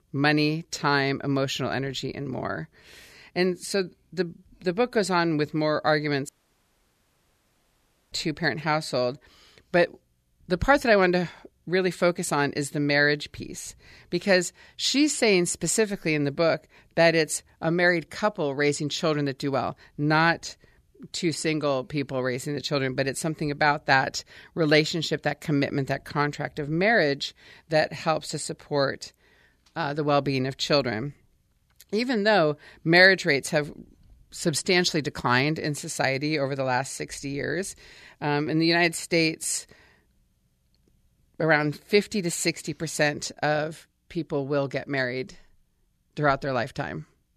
money, time, emotional energy, and more and so the The book goes on with more arguments two parent household. But the part that I wanted to really focus on is the marriage piece, because she's saying specifically in the book that it's a married couple raising children that do well, not two single people raising the children, but it's something about that relationship, that commitment, that contract of marriage that helps to support uh, the well being of children. Even though marriage rates have Substantially declined in society over the last 60 years. Um, In the United States, around 50 to 60% of people will get married throughout their lifetime.